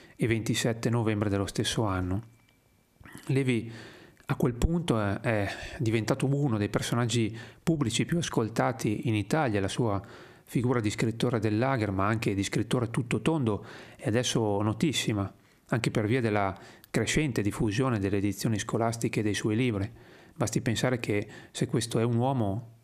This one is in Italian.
e 27 novembre dello stesso anno. Levi a quel punto è, è diventato uno dei personaggi pubblici più ascoltati in Italia, la sua figura di scrittore del lager, ma anche di scrittore tutto tondo, è adesso notissima, anche per via della crescente diffusione delle edizioni scolastiche dei suoi libri. Basti pensare che, se questo è un uomo,